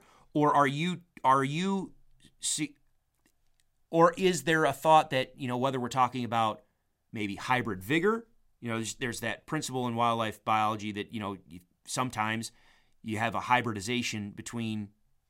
Or are you are you See, or is there a thought that, you know, whether we're talking about maybe hybrid vigor, you know, there's, there's that principle in wildlife biology that, you know, you, sometimes you have a hybridization between,